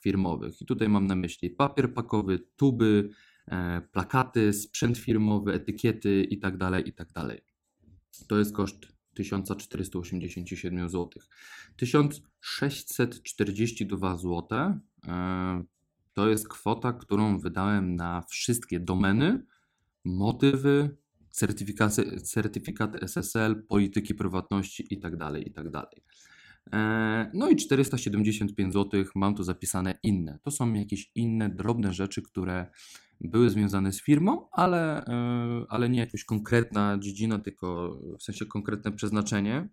i tutaj mam na myśli papier pakowy, tuby e, plakaty, sprzęt firmowy, etykiety itd. i tak dalej to jest koszt 1487 zł 1642 zł e, to jest kwota, którą wydałem na wszystkie domeny, motywy Certyfikacje, certyfikaty SSL, polityki prywatności i tak dalej, i tak dalej. No i 475 zł, mam tu zapisane inne. To są jakieś inne, drobne rzeczy, które były związane z firmą, ale, ale nie jakieś konkretna dziedzina, tylko w sensie konkretne przeznaczenie.